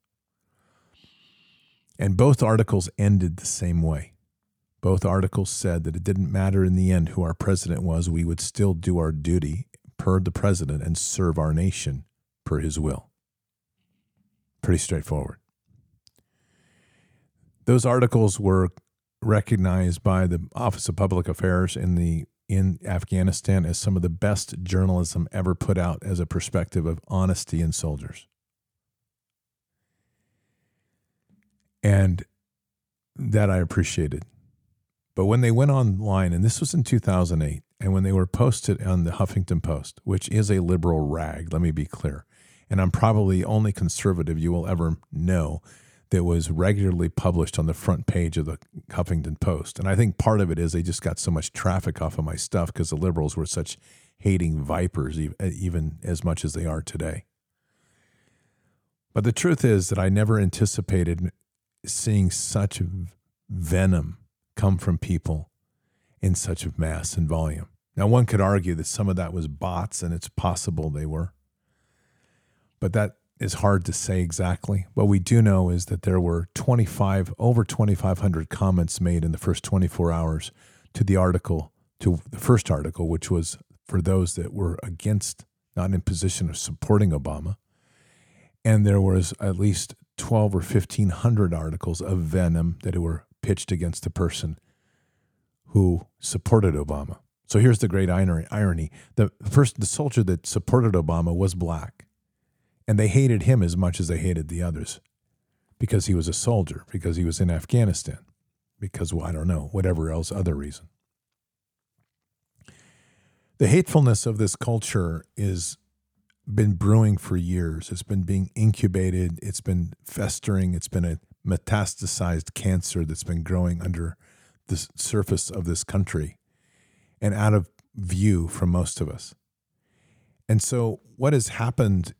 And both articles ended the same way. Both articles said that it didn't matter in the end who our president was, we would still do our duty per the president and serve our nation per his will. Pretty straightforward. Those articles were recognized by the Office of Public Affairs in, the, in Afghanistan as some of the best journalism ever put out as a perspective of honesty in soldiers. And that I appreciated. But when they went online, and this was in 2008, and when they were posted on the Huffington Post, which is a liberal rag, let me be clear. And I'm probably the only conservative you will ever know that was regularly published on the front page of the Huffington Post. And I think part of it is they just got so much traffic off of my stuff because the liberals were such hating vipers, even as much as they are today. But the truth is that I never anticipated seeing such venom come from people in such a mass and volume now one could argue that some of that was bots and it's possible they were but that is hard to say exactly what we do know is that there were 25 over 2500 comments made in the first 24 hours to the article to the first article which was for those that were against not in position of supporting obama and there was at least Twelve or fifteen hundred articles of venom that were pitched against the person who supported Obama. So here's the great irony: the first, the soldier that supported Obama was black, and they hated him as much as they hated the others, because he was a soldier, because he was in Afghanistan, because well, I don't know, whatever else, other reason. The hatefulness of this culture is. Been brewing for years. It's been being incubated. It's been festering. It's been a metastasized cancer that's been growing under the surface of this country and out of view from most of us. And so, what has happened